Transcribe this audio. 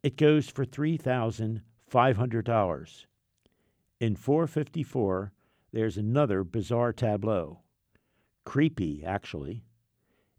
It goes for $3,500. In 454, there's another bizarre tableau. Creepy, actually.